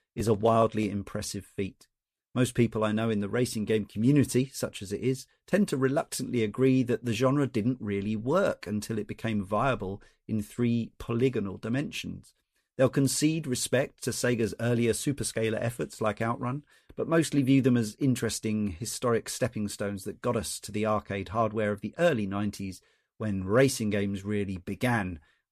is a wildly impressive feat. Most people I know in the racing game community, such as it is, tend to reluctantly agree that the genre didn't really work until it became viable in three polygonal dimensions. They'll concede respect to Sega's earlier superscalar efforts like Outrun, but mostly view them as interesting, historic stepping stones that got us to the arcade hardware of the early 90s, when racing games really began